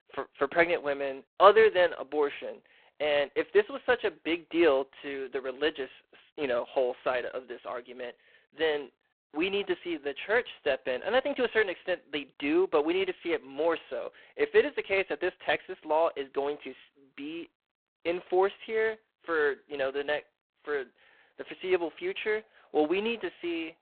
for, for pregnant women other than abortion and if this was such a big deal to the religious you know whole side of this argument then we need to see the church step in and i think to a certain extent they do but we need to see it more so if it is the case that this texas law is going to be enforced here for you know the next for the foreseeable future well we need to see